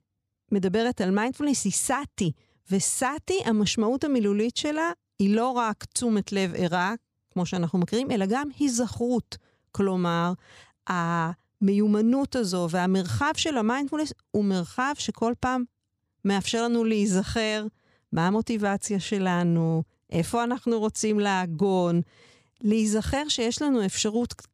על מיינדפולנס, היא סאטי, וסאטי, המשמעות המילולית שלה היא לא רק תשומת לב ערה, כמו שאנחנו מכירים, אלא גם היזכרות. כלומר, המיומנות הזו והמרחב של המיינדפולנס, הוא מרחב שכל פעם מאפשר לנו להיזכר מה המוטיבציה שלנו, איפה אנחנו רוצים להגון, להיזכר שיש לנו אפשרות